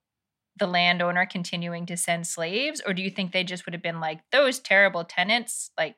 the landowner continuing to send slaves or do you think they just would have been like those terrible tenants like